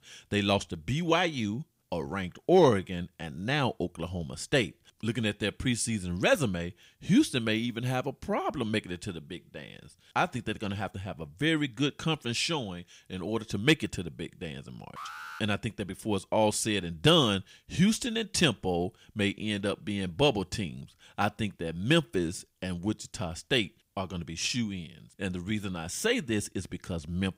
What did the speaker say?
they lost to byu a ranked Oregon and now Oklahoma State. Looking at their preseason resume, Houston may even have a problem making it to the Big Dance. I think they're going to have to have a very good conference showing in order to make it to the Big Dance in March. And I think that before it's all said and done, Houston and Temple may end up being bubble teams. I think that Memphis and Wichita State are going to be shoe ins. And the reason I say this is because